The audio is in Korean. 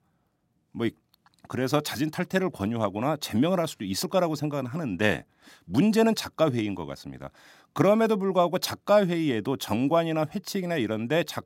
뭐 그래서 자진탈퇴를 권유하거나, 제명을 할 수도 있을 까라고 생각하는데, 문제는 작가회의인 것 같습니다. 그럼에도 불구하고 작가회의에도 정관이나 회칙이나 이런데,